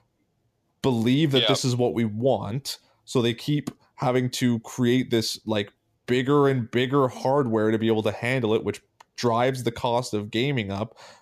believe that yep. this is what we want. So they keep having to create this like bigger and bigger hardware to be able to handle it, which drives the cost of gaming up,